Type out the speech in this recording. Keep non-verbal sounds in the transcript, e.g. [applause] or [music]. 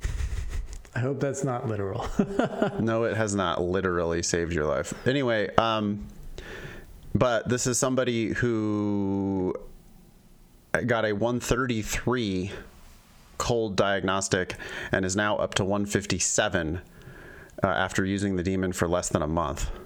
I hope that's not literal. [laughs] no, it has not literally saved your life. Anyway, um, but this is somebody who got a 133 cold diagnostic and is now up to 157 uh, after using the demon for less than a month.